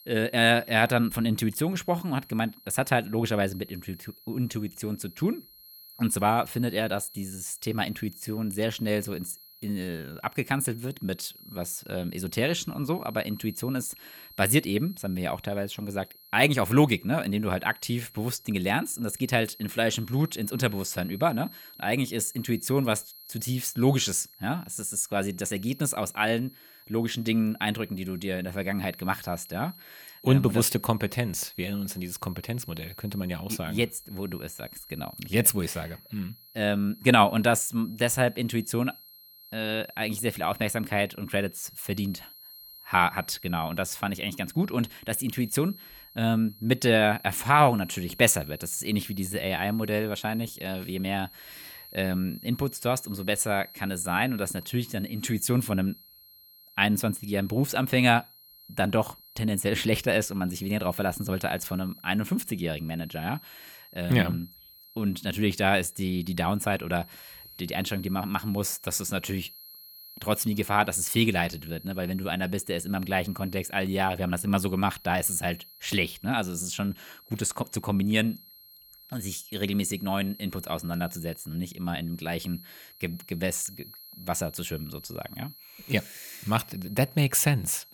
er, er hat dann von Intuition gesprochen und hat gemeint, das hat halt logischerweise mit Intu- Intuition zu tun. Und zwar findet er, dass dieses Thema Intuition sehr schnell so ins Abgekanzelt wird mit was ähm, Esoterischen und so, aber Intuition ist basiert eben, das haben wir ja auch teilweise schon gesagt, eigentlich auf Logik, ne? indem du halt aktiv bewusst Dinge lernst und das geht halt in Fleisch und Blut ins Unterbewusstsein über. ne, und eigentlich ist Intuition was zutiefst Logisches, ja. Es ist, ist quasi das Ergebnis aus allen logischen Dingen eindrücken, die du dir in der Vergangenheit gemacht hast. ja. Unbewusste ähm, das, Kompetenz. Wir erinnern uns an dieses Kompetenzmodell, könnte man ja auch sagen. Jetzt, wo du es sagst, genau. Jetzt, ja. wo ich sage. Mhm. Ähm, genau, und dass deshalb Intuition eigentlich sehr viel Aufmerksamkeit und Credits verdient hat genau und das fand ich eigentlich ganz gut und dass die Intuition ähm, mit der Erfahrung natürlich besser wird das ist ähnlich wie dieses AI-Modell wahrscheinlich äh, je mehr ähm, Inputs du hast umso besser kann es sein und dass natürlich dann Intuition von einem 21-jährigen Berufsanfänger dann doch tendenziell schlechter ist und man sich weniger darauf verlassen sollte als von einem 51-jährigen Manager ähm, ja. und natürlich da ist die, die Downside oder die Einstellung die man machen muss, dass es natürlich trotzdem die Gefahr dass es fehlgeleitet wird. Ne? Weil wenn du einer bist, der ist immer im gleichen Kontext all die Jahre, wir haben das immer so gemacht, da ist es halt schlecht. Ne? Also es ist schon gut, ko- zu kombinieren und sich regelmäßig neuen Inputs auseinanderzusetzen und nicht immer in dem gleichen Ge- Gewässer Ge- zu schwimmen sozusagen. Ja? ja, macht, that makes sense. Hm?